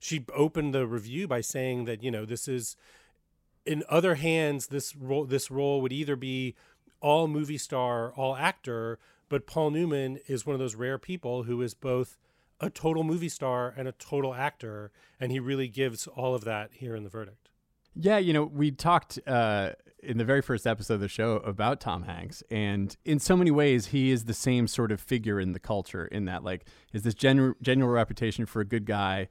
She opened the review by saying that you know this is in other hands this role this role would either be all movie star all actor but paul newman is one of those rare people who is both a total movie star and a total actor and he really gives all of that here in the verdict yeah you know we talked uh, in the very first episode of the show about tom hanks and in so many ways he is the same sort of figure in the culture in that like is this gen- general reputation for a good guy